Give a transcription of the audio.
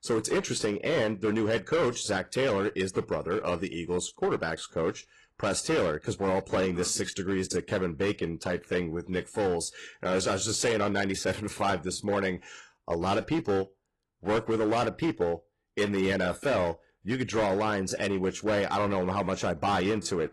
So it's interesting. And their new head coach, Zach Taylor, is the brother of the Eagles quarterbacks coach, Press Taylor, because we're all playing okay. this six degrees to Kevin Bacon type thing with Nick Foles. And I was, I was just saying on 97.5 this morning a lot of people work with a lot of people in the NFL. You could draw lines any which way. I don't know how much I buy into it.